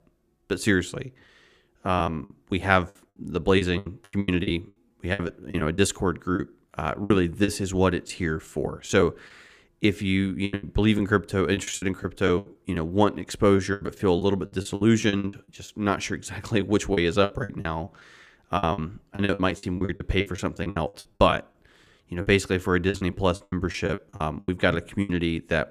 but seriously, um, we have the blazing community. We have you know a Discord group. Uh, really, this is what it's here for. So. If you you know believe in crypto, interested in crypto, you know want exposure but feel a little bit disillusioned, just not sure exactly which way is up right now. Um, I know it might seem weird to pay for something else, but you know basically for a Disney Plus membership, um, we've got a community that